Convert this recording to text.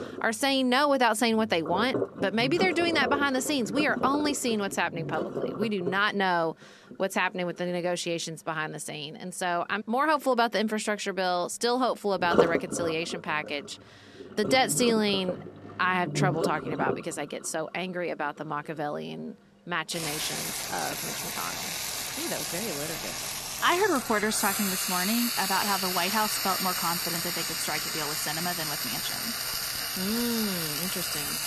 are saying no without saying what they want, but maybe they're doing that behind the scenes. We are only seeing what's happening publicly. We do not know what's happening with the negotiations behind the scene. And so I'm more hopeful about the infrastructure bill, still hopeful about the reconciliation package. The debt ceiling, I have trouble talking about because I get so angry about the Machiavellian machinations of Mitch McConnell. Ooh, that was very alliterative i heard reporters talking this morning about how the white house felt more confident that they could strike a deal with cinema than with mansion mm, interesting